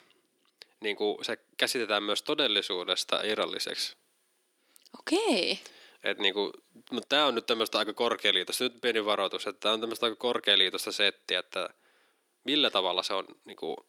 niin kuin se käsitetään myös todellisuudesta irralliseksi. Okei. Niin tämä on nyt tämmöistä aika korkealiitosta, nyt pieni varoitus, että tämä on tämmöistä aika korkealiitosta settiä, että millä tavalla se on niin kuin